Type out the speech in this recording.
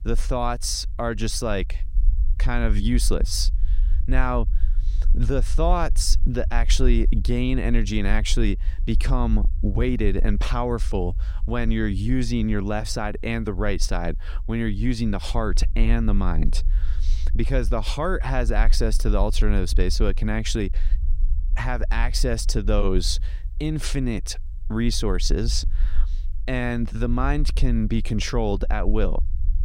the thoughts are just like kind of useless now the thoughts that actually gain energy and actually become weighted and powerful when you're using your left side and the right side when you're using the heart and the mind because the heart has access to the alternative space so it can actually have access to those infinite resources, and the mind can be controlled at will.